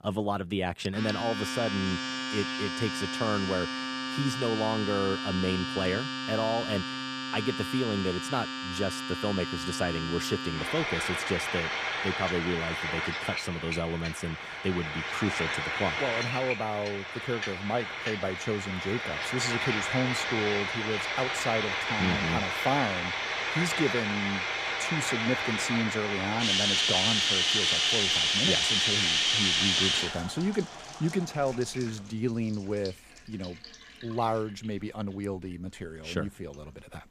of a lot of the action and then all of a sudden it it takes a turn where he's no longer a main player at all and i get the feeling that it's not just the filmmakers deciding we're shifting the focus it's just that they probably realized that they could cut some of those elements and they wouldn't be crucial to the plot. Well, and how about the character of Mike played by Chosen Jacobs? This is a kid who's homeschooled. He lives outside of town mm-hmm. on a farm. He's given two significant scenes early on and then it's gone for it feels like 45 minutes yeah. until he, he regroups with them. So you can, you can tell this is dealing with, you know, large, maybe unwieldy material. Sure. And you feel a little bit of that.